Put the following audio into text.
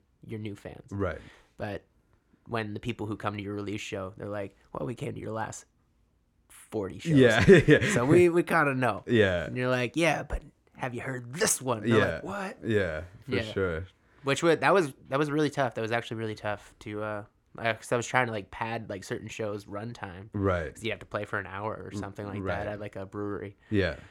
your new fans. Right. But when the people who come to your release show, they're like, "Well, we came to your last." 40 shows. Yeah, yeah, so we we kind of know. Yeah, and you're like, yeah, but have you heard this one? And they're yeah, like, what? Yeah, for yeah. sure. Which was that was that was really tough. That was actually really tough to uh, because like, I was trying to like pad like certain shows runtime, right? Because you have to play for an hour or something like right. that at like a brewery. Yeah,